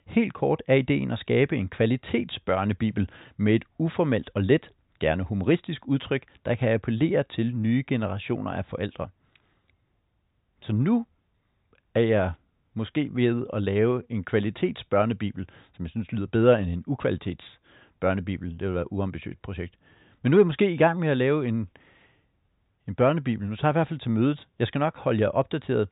Helt kort er ideen at skabe en kvalitetsbørnebibel med et uformelt og let Humoristisk udtryk, der kan appellere til nye generationer af forældre. Så nu er jeg måske ved at lave en kvalitets børnebibel, som jeg synes lyder bedre end en ukvalitets børnebibel. Det vil være uambitiøst projekt. Men nu er jeg måske i gang med at lave en, en børnebibel. Nu tager jeg i hvert fald til mødet. Jeg skal nok holde jer opdateret.